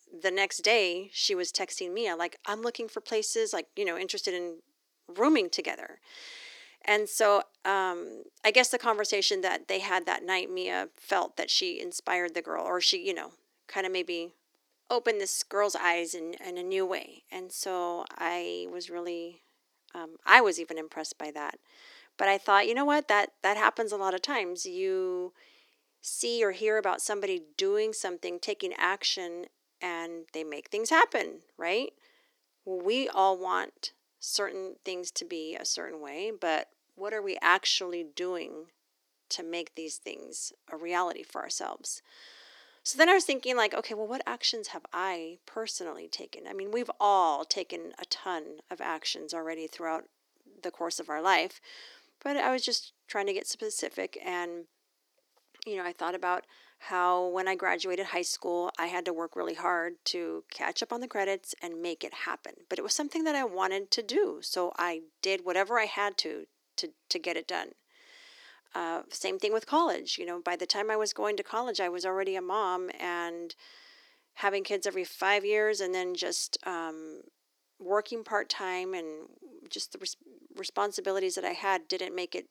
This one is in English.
the next day she was texting Mia like, "I'm looking for places, like you know, interested in rooming together." And so, um, I guess the conversation that they had that night, Mia felt that she inspired the girl, or she, you know, kind of maybe open this girl's eyes in, in a new way and so i was really um, i was even impressed by that but i thought you know what that that happens a lot of times you see or hear about somebody doing something taking action and they make things happen right well, we all want certain things to be a certain way but what are we actually doing to make these things a reality for ourselves so then I was thinking, like, okay, well, what actions have I personally taken? I mean, we've all taken a ton of actions already throughout the course of our life, but I was just trying to get specific. And, you know, I thought about how when I graduated high school, I had to work really hard to catch up on the credits and make it happen. But it was something that I wanted to do. So I did whatever I had to to, to get it done. Uh, same thing with college you know by the time i was going to college i was already a mom and having kids every five years and then just um, working part-time and just the res- responsibilities that i had didn't make it